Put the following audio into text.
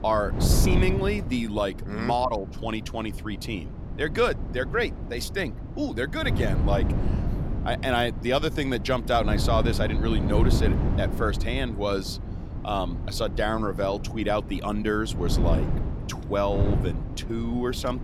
are seemingly the like mm-hmm. model 2023 team. They're good. They're great. They stink. Ooh, they're good again. Like I and I the other thing that jumped out and I saw this, I didn't really notice it at, at first hand was um I saw Darren Ravel tweet out the unders was like 12 and two or